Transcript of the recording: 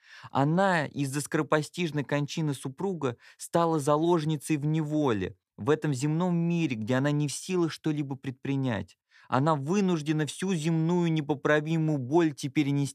Она из-за скоропостижной кончины супруга стала заложницей в неволе, в этом земном мире, где она не в силах что-либо предпринять. Она вынуждена всю земную непоправимую боль теперь